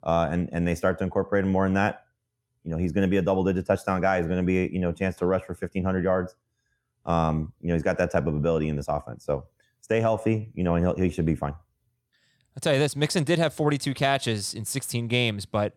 uh, and, and they start to incorporate him more in that, you know, he's going to be a double-digit touchdown guy. He's going to be, you know, a chance to rush for 1,500 yards. Um, you know, he's got that type of ability in this offense. So stay healthy, you know, and he'll, he should be fine. I'll tell you this. Mixon did have 42 catches in 16 games, but